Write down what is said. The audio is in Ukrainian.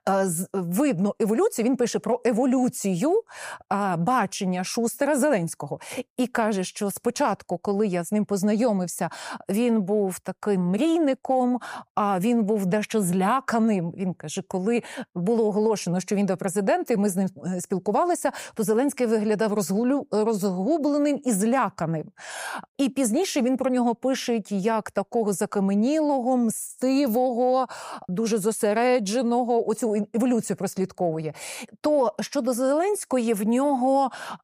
видно еволюцію, він пише про еволюцію а, бачення Шустера Зеленського. І каже, що спочатку, коли я з ним познайомився, він був таким мрійником, а він був дещо зляканим. Він каже, коли було оголошено, що він до президенти, ми з ним спілкувалися, то Зеленський виглядав розгубленим і зляканим. І пізніше він про нього пише, як такого закаменілого, мстивого, дуже зосередженого, оцю еволюцію прослідковує. То щодо, Зеленської в нього